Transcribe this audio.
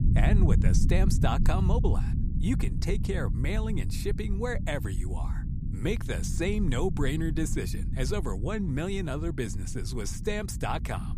and with the Stamps.com mobile app. You can take care of mailing and shipping wherever you are. Make the same no brainer decision as over 1 million other businesses with Stamps.com.